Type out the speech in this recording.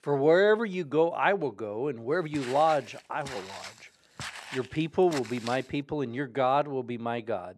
For wherever you go, I will go, and wherever you lodge, I will lodge. Your people will be my people, and your God will be my